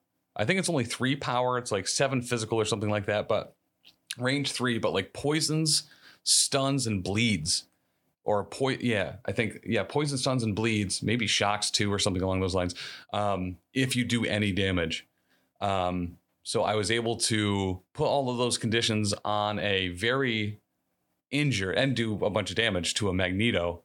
i think it's only three power it's like seven physical or something like that but range three but like poisons stuns and bleeds or point. yeah i think yeah poison stuns and bleeds maybe shocks too or something along those lines um if you do any damage um so i was able to put all of those conditions on a very injured and do a bunch of damage to a magneto